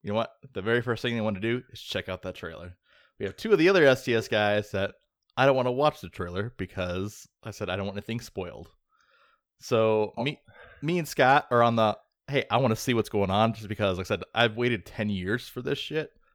know what the very first thing they want to do is check out that trailer. We have two of the other STS guys that I don't want to watch the trailer because I said I don't want anything spoiled. So oh. me, me and Scott are on the. Hey, I want to see what's going on just because, like I said, I've waited ten years for this shit.